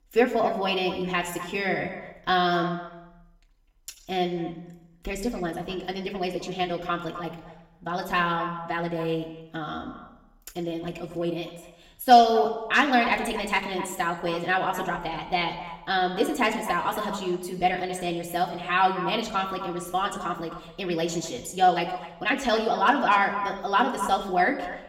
fearful avoidant you have secure um and there's different ones i think and then different ways that you handle conflict like volatile validate um and then like avoidance so I learned after taking the attachment style quiz, and I will also drop that. That um, this attachment style also helps you to better understand yourself and how you manage conflict and respond to conflict in relationships. Yo, like. When I tell you a lot of our the a lot of the self work